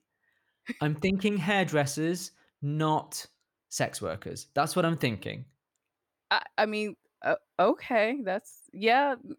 i'm thinking hairdressers not sex workers that's what i'm thinking i, I mean uh, okay that's yeah